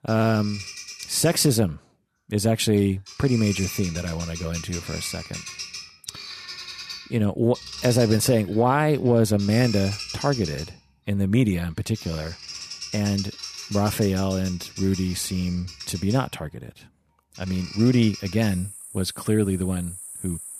sexism is actually a pretty major theme that I want to go into for a second. You know, as I've been saying, why was Amanda targeted in the media in particular, and Raphael and Rudy seem to be not targeted? I mean, Rudy, again, was clearly the one who